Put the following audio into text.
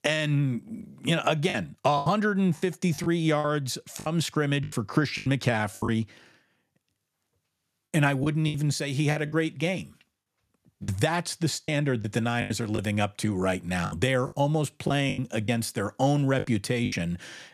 and you know again, 153 yards from scrimmage for Christian McCaffrey. And I wouldn't even say he had a great game. That's the standard that the Niners are living up to right now. They're almost playing against their own reputation